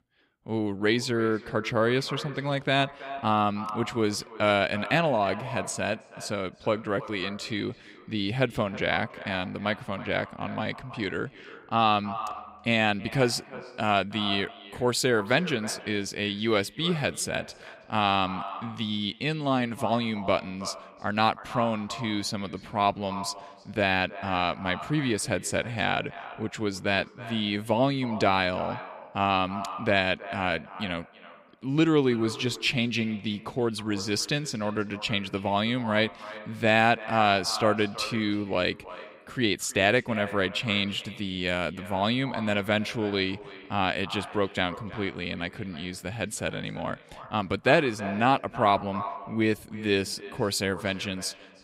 oh, Razer Carcharius or something like that, um, which was uh, an analog headset, so it plugged directly into the headphone jack and the microphone jack on my computer. Um, and because uh, the Corsair Vengeance is a USB headset. Um, the inline volume buttons are not prone to some of the problems that uh, my previous headset had, which was that the volume dial um, that uh, you know literally was just changing the cords resistance in order to change the volume. Right, that uh, started to like create static whenever I changed the uh, the volume, and then eventually. Uh, it just broke down completely and I couldn't use the headset anymore. Um, but that is not a problem with this Corsair Vengeance